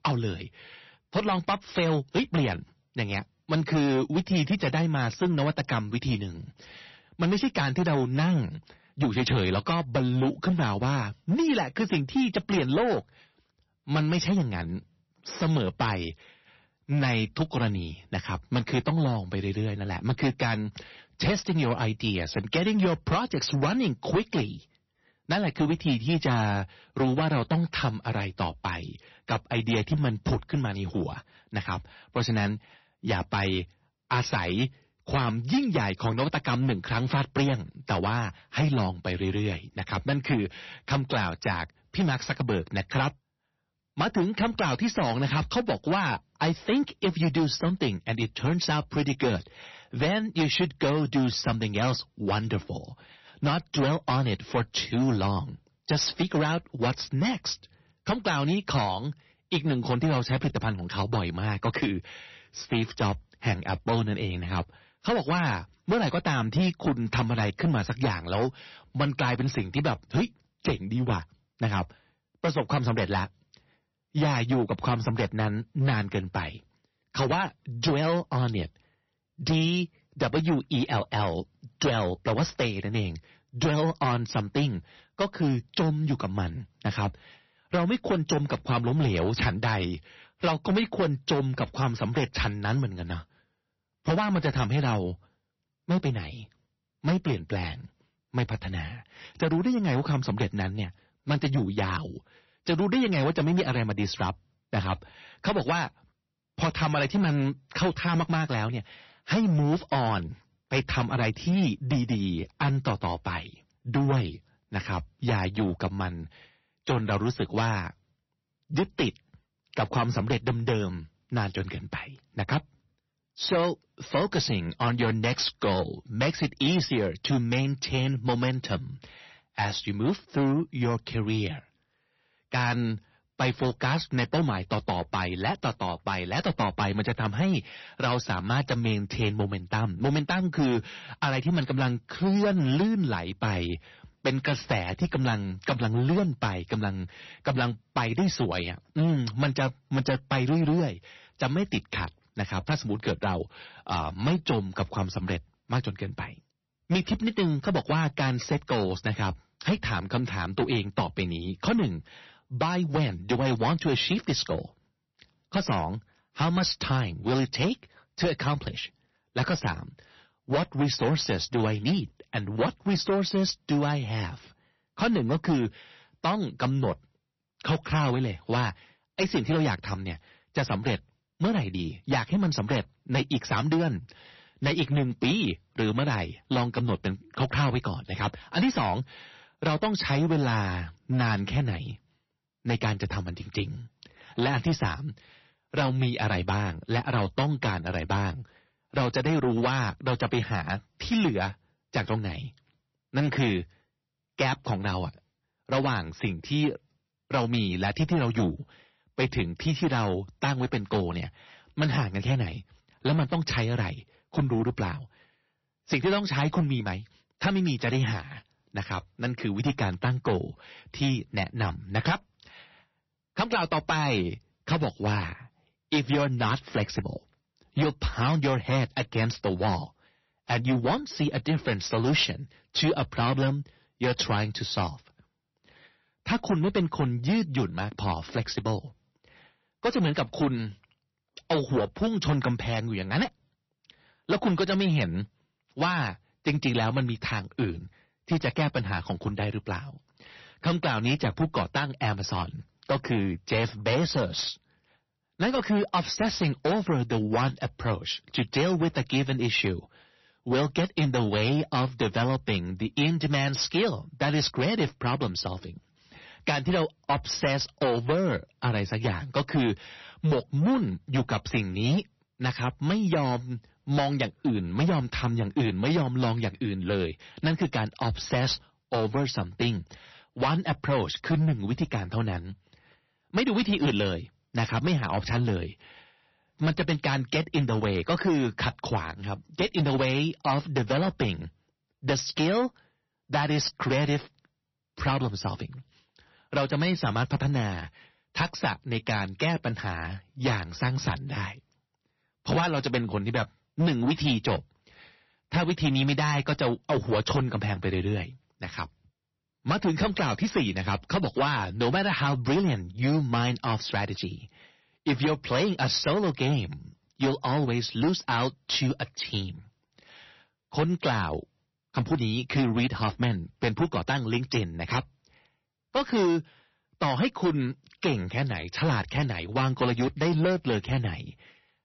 เอาเลยทดลองปับ๊บเฟลเอ้ยเปลี่ยนอย่างเงี้ยมันคือวิธีที่จะได้มาซึ่งนวัตกรรมวิธีหนึ่งม there... like that. ันไม่ใช่การที่เรานั่งอยู่เฉยๆแล้วก็บรรลุขึ้นมาว่านี่แหละคือสิ่งที่จะเปลี่ยนโลกมันไม่ใช่อย่างนั้นเสมอไปในทุกกรณีนะครับมันคือต้องลองไปเรื่อยๆนั่นแหละมันคือการ testing your idea s and getting your projects running quickly นั่นแหละคือวิธีที่จะรู้ว่าเราต้องทำอะไรต่อไปกับไอเดียที่มันผุดขึ้นมาในหัวนะครับเพราะฉะนั้นอย่าไปอาศัยความยิ่งใหญ่ของนวัตกรรมหนึ่งครั้งฟาดเปรี้ยงแต่ว่าให้ลองไปเรื่อยๆนะครับนั่นคือคำกล่าวจากพี่มาร์คซักเบอร์กนะครับมาถึงคำกล่าวที่สองนะครับเขาบอกว่า I think if you do something and it turns out pretty good then you should go do something else wonderful not dwell on it for too long just figure out what's next คำกล่าวนี้ของอีกหนึ่งคนที่เราใช้ผลิตภัณฑ์ของเขาบ่อยมากก็คือสตีฟจ็อบแห่ง Apple นั่นเองนะครับเขาบอกว่าเมื่อไหร่ก็ตามที่คุณทําอะไรขึ้นมาสักอย่างแล้วมันกลายเป็นสิ่งที่แบบเฮ้ยเจ๋งดีว่ะนะครับประสบความสําเร็จแล้วอย่าอยู่กับความสําเร็จนั้นนานเกินไปเขาว่า dwell on it D W E L L dwell แปลว่า stay นั่นเอง dwell on something ก็คือจมอยู่กับมันนะครับเราไม่ควรจมกับความล้มเหลวชันใดเราก็ไม่ควรจมกับความสําเร็จชั้นนั้นเหมือนกันนะเพราะว่ามันจะทําให้เราไม่ไปไหนไม่เปลี่ยนแปลงไม่พัฒนาจะรู้ได้ยังไงว่าความสาเร็จนั้นเนี่ยมันจะอยู่ยาวจะรู้ได้ยังไงว่าจะไม่มีอะไรมา disrupt นะครับเขาบอกว่าพอทําอะไรที่มันเข้าท่ามากๆแล้วเนี่ยให้ move on ไปทําอะไรที่ดีๆอันต่อๆไปด้วยนะครับอย่าอยู่กับมันจนเรารู้สึกว่ายึดติดกับความสำเร็จเดิมๆนานจนเกินไปนะครับ so focusing on your next goal makes it easier to maintain momentum as you move through your career การไปโฟกัสในเป้าหมายต,ต่อไปและต่อ,ตอไปและต,ต่อไปมันจะทำให้เราสามารถจะเมนเทนโมเมนตันมโมเมนตัมคืออะไรที่มันกำลังเคลื่อนลื่นไหลไปเป็นกระแสที่กำลังกาลังเลื่อนไปกำลังกาลังไปได้สวยอ่ะืมันจะมันจะไปเรื่อยๆจะไม่ติดขัดนะครับถ้าสมมติเกิดเรา,เาไม่จมกับความสำเร็จมากจนเกินไปมีทิปนิดนึงเขาบอกว่าการเซต goals นะครับให้ถามคำถามตัวเองต่อไปนี้ข้อ1 By when do I want to achieve this goal ข้อ 2. How much time will it take to accomplish และข้อ3 What resources do I need and what resources do I have ข้อหนึ่งก็คือต้องกำหนดครขข่าวๆไว้เลยว่าไอ้สิ่งที่เราอยากทำเนี่ยจะสำเร็จเมื่อไรดีอยากให้มันสำเร็จในอีก3เดือนในอีกหนึ่งปีหรือเมื่อไหร่ลองกำหนดเป็นคค่าวทไว้ก่อนนะครับอันที่2เราต้องใช้เวลานานแค่ไหนในการจะทำมันจริงๆและอันที่3เรามีอะไรบ้างและเราต้องการอะไรบ้างเราจะได้รู้ว่าเราจะไปหาที่เหลือจากตรงไหนน,นั่นคือแกลบของเราอะระหว่างสิ่งที่เรามีและที่ที่เราอยู่ไปถึงที่ที่เราตั้งไว้เป็นโกเนี่ยมันห่างก,กันแค่ไหนแล้วมันต้องใช้อะไรคุณรู้หรือเปล่าสิ่งที่ต้องใช้คุณมีไหมถ้าไม่มีจะได้หานะครับนั่นคือวิธีการตั้งโกที่แนะนำนะครับคำกล่าวต่อไปเขาบอกว่า if you're not flexible you'll pound your head against the wall and you won't see a different solution to a problem you're trying to solve ถ้าคุณไม่เป็นคนยืดหยุ่นมากพอ flexible ก็จะเหมือนกับคุณเอาหัวพุ่งชนกำแพงอยู่อย่างนั้นแหละแล้วคุณก็จะไม่เห็นว่าจริงๆแล้วมันมีทางอื่นที่จะแก้ปัญหาของคุณได้หรือเปล่าคำกล่าวนี้จากผู้ก่อตั้ง Amazon ก็คือ Jeff b เบเซอนั่นก็คือ obsessing over the one approach to deal with a given issue will get in the way of developing the in-demand skill that is creative problem solving การที라라่เรา o b s e s s over อะไรสักอย่างก็ค okay? ือหมกมุ่นอยู่กับสิ่งนี้นะครับไม่ยอมมองอย่างอื่นไม่ยอมทำอย่างอื่นไม่ยอมลองอย่างอื่นเลยนั่นคือการ o b s e s s over something one approach คือหนึ่งวิธีการเท่านั้นไม่ดูวิธีอื่นเลยนะครับไม่หาออปชันเลยมันจะเป็นการ get in the way ก็คือขัดขวางครับ get in the way of developing the skill that is creative problem solving เราจะไม่สามารถพัฒนาทักษะในการแก้ปัญหาอย่างสร้างสรรค์ได้เพราะว่าเราจะเป็นคนที่แบบหนึ่งวิธีจบถ้าวิธีนี้ไม่ได้ก็จะเอาหัวชนกำแพงไปเรื่อยๆนะครับมาถึงคำกล่าวที่4นะครับเขาบอกว่า No matter how brilliant you mind o f strategy If you're playing a solo game y o u l l always lose out t o a team คนกล่าวคำพูดนี้คือ Reed Hoffman เป็นผู้ก่อตั้ง LinkedIn นะครับก็คือต่อให้คุณเก่งแค่ไหนฉลาดแค่ไหนวางกลยุทธ์ได้เลิศเลอแค่ไหน